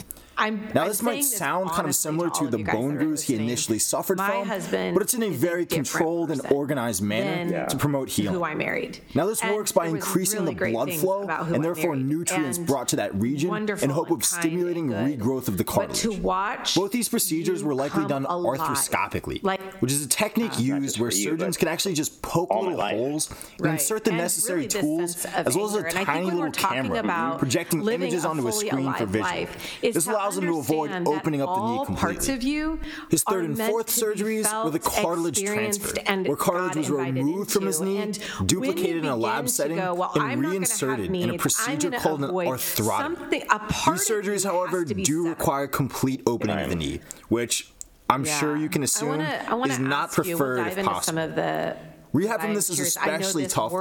Now this might sound kind of similar to the bone bruise he initially suffered from, but it's in a very controlled and organized manner to promote healing. Now this works by increasing the blood flow and therefore nutrients brought to that region in hope of stimulating regrowth of the cartilage. Both these procedures were likely done arthroscopically, which is a technique used where surgeons can actually just poke little holes. And insert the necessary tools as well as a tiny little camera projecting images onto a screen for visual. This allows him to avoid opening up the knee completely. His third and fourth surgeries were the cartilage transfer, where cartilage was removed from his knee, duplicated in a lab setting, and reinserted in a procedure called an arthrotomy. These surgeries, however, do require complete opening of the knee, which I'm sure you can assume is not preferred if possible. Rehab from this is especially tough